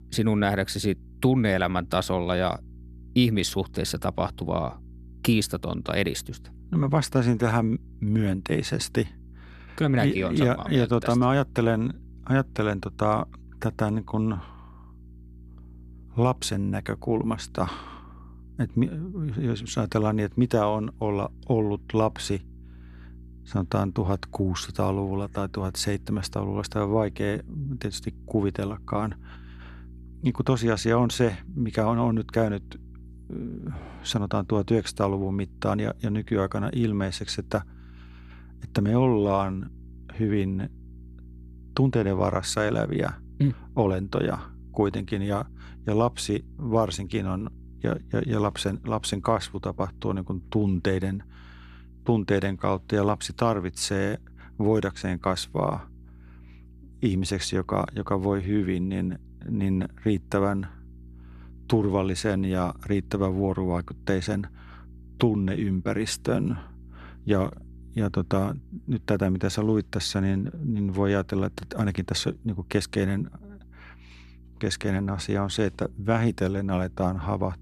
sinun nähdäksesi tunneelämän tasolla ja ihmissuhteissa tapahtuvaa kiistatonta edistystä? No vastaisin tähän myönteisesti. Kyllä minäkin ja, on samaa Ja, mä ajattelen, ajattelen tota, ajattelen, tätä niin kuin lapsen näkökulmasta. Että, jos ajatellaan niin, että mitä on olla ollut lapsi, sanotaan 1600-luvulla tai 1700-luvulla, sitä on vaikea tietysti kuvitellakaan. Niin kuin tosiasia on se, mikä on, on nyt käynyt sanotaan 1900-luvun mittaan ja, ja nykyaikana ilmeiseksi, että, että me ollaan hyvin tunteiden varassa eläviä mm. olentoja kuitenkin ja, ja lapsi varsinkin on ja, ja, ja lapsen, lapsen kasvu tapahtuu niin kuin tunteiden, tunteiden kautta ja lapsi tarvitsee voidakseen kasvaa ihmiseksi, joka, joka voi hyvin niin, niin riittävän turvallisen ja riittävän vuorovaikutteisen tunneympäristön. ja, ja tota, Nyt tätä, mitä sä luit tässä, niin, niin voi ajatella, että ainakin tässä niin kuin keskeinen, keskeinen asia on se, että vähitellen aletaan